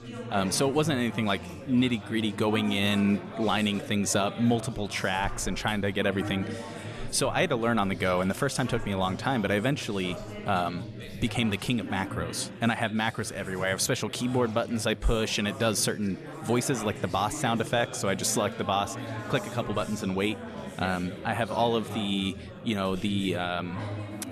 Um, so it wasn't anything like nitty gritty going in, lining things up, multiple tracks and trying to get everything so i had to learn on the go and the first time took me a long time but i eventually um, became the king of macros and i have macros everywhere i have special keyboard buttons i push and it does certain voices like the boss sound effects so i just select the boss click a couple buttons and wait um, yeah. i have all of the you know the um,